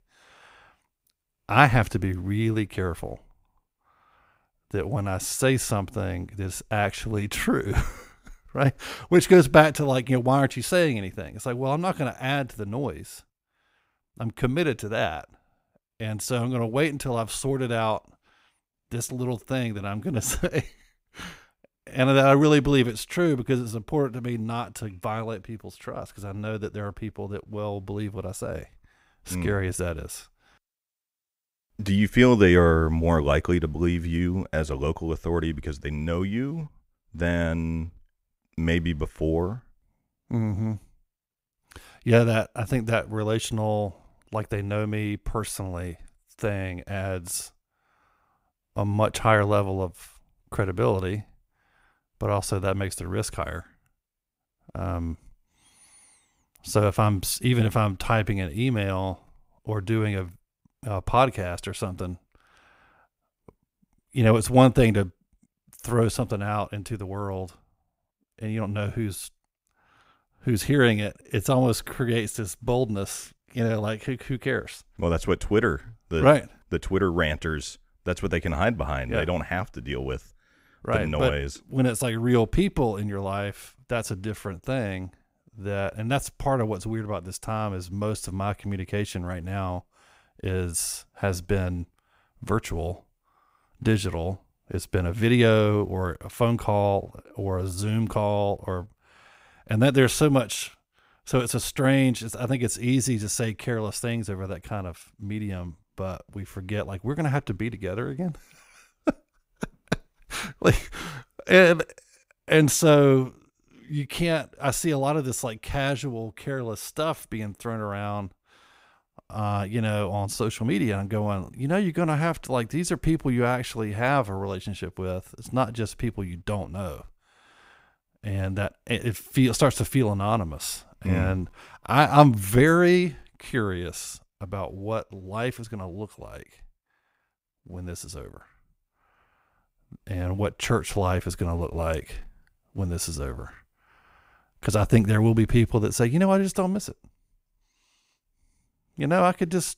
I have to be really careful that when I say something that's actually true, Right. Which goes back to like, you know, why aren't you saying anything? It's like, well, I'm not going to add to the noise. I'm committed to that. And so I'm going to wait until I've sorted out this little thing that I'm going to say. and I really believe it's true because it's important to me not to violate people's trust because I know that there are people that will believe what I say. Scary mm. as that is. Do you feel they are more likely to believe you as a local authority because they know you than maybe before mm-hmm. yeah that i think that relational like they know me personally thing adds a much higher level of credibility but also that makes the risk higher um, so if i'm even if i'm typing an email or doing a, a podcast or something you know it's one thing to throw something out into the world and you don't know who's who's hearing it, it's almost creates this boldness, you know, like who who cares? Well that's what Twitter, the right, the Twitter ranters, that's what they can hide behind. Yeah. They don't have to deal with right. the noise. But when it's like real people in your life, that's a different thing. That and that's part of what's weird about this time is most of my communication right now is has been virtual, digital it's been a video or a phone call or a zoom call or and that there's so much so it's a strange it's, i think it's easy to say careless things over that kind of medium but we forget like we're gonna have to be together again like and and so you can't i see a lot of this like casual careless stuff being thrown around uh, you know on social media and going you know you're gonna have to like these are people you actually have a relationship with it's not just people you don't know and that it, it feels starts to feel anonymous mm-hmm. and I, i'm very curious about what life is gonna look like when this is over and what church life is gonna look like when this is over because i think there will be people that say you know i just don't miss it you know i could just